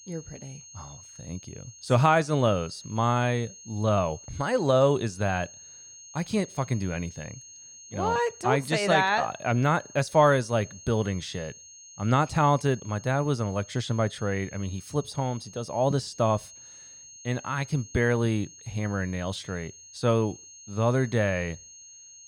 you're pretty. Oh, thank you. So highs and lows. My low. My low is that I can't fucking do anything. You what? Know, Don't I just, say like, that. I'm not as far as like building shit. I'm not talented. My dad was an electrician by trade. I mean, he flips homes, he does all this stuff, and I can barely hammer a nail straight. So the other day,